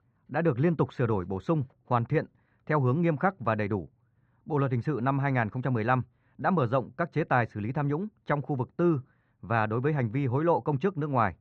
đã được liên tục sửa đổi bổ sung, hoàn thiện theo hướng nghiêm khắc và đầy đủ. Bộ luật hình sự năm 2015 đã mở rộng các chế tài xử lý tham nhũng trong khu vực tư và đối với hành vi hối lộ công chức nước ngoài.